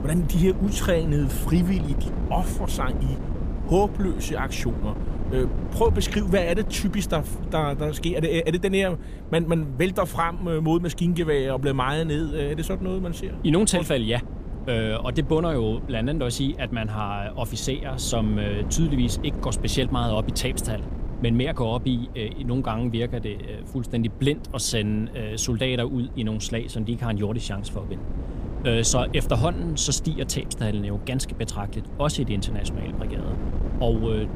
de her utrænede frivillige, de offrer sig i håbløse aktioner. Prøv at beskrive, hvad er det typisk, der, der, der, sker? Er det, er det den her, man, man vælter frem mod maskingevær og bliver meget ned? Er det sådan noget, man ser? I nogle tilfælde ja. Og det bunder jo blandt andet også i, at man har officerer, som tydeligvis ikke går specielt meget op i tabstal, men mere går op i, nogle gange virker det fuldstændig blindt at sende soldater ud i nogle slag, som de ikke har en jordisk chance for at vinde. Så efterhånden så stiger tabstallene jo ganske betragteligt, også i de internationale brigader og